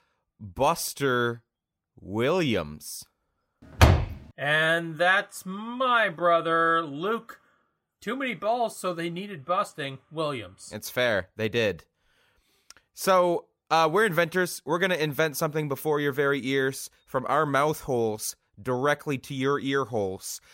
Buster Williams. And that's my brother, Luke. Too many balls, so they needed busting Williams. It's fair, they did. So, uh, we're inventors, we're gonna invent something before your very ears from our mouth holes. Directly to your ear holes.